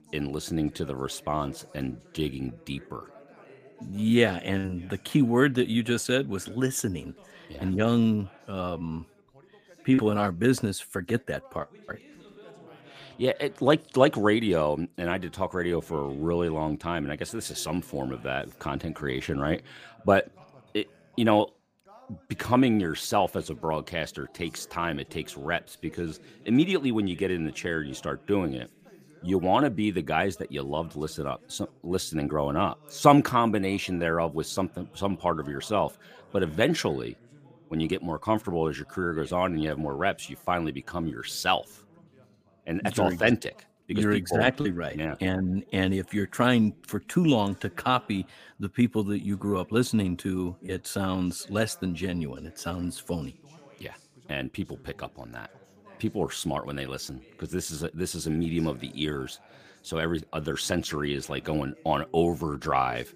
in listening to the response and digging deeper. Yeah. And the key word that you just said was listening. Yeah. And young um, people in our business forget that part. Right? Yeah. It, like, like radio, and I did talk radio for a really long time. And I guess this is some form of that of content creation, right? But it, you know, Becoming yourself as a broadcaster takes time. It takes reps because immediately when you get in the chair and you start doing it, you want to be the guys that you loved listen up, listening growing up. Some combination thereof with something, some part of yourself. But eventually, when you get more comfortable as your career goes on and you have more reps, you finally become yourself. And that's authentic. Very- because you're people, exactly right, yeah. and and if you're trying for too long to copy the people that you grew up listening to, it sounds less than genuine. It sounds phony. Yeah, and people pick up on that. People are smart when they listen because this is a, this is a medium of the ears, so every other sensory is like going on overdrive.